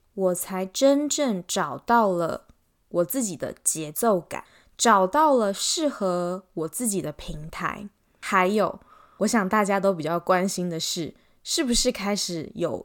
，我才真正找到了我自己的节奏感，找到了适合我自己的平台。还有，我想大家都比较关心的是，是不是开始有